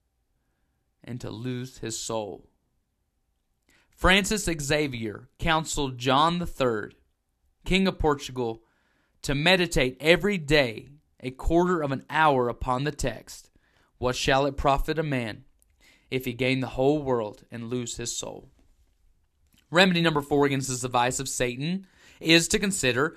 and to lose his soul? Francis Xavier counseled John III, King of Portugal, to meditate every day a quarter of an hour upon the text What shall it profit a man if he gain the whole world and lose his soul? Remedy number four against this device of Satan is to consider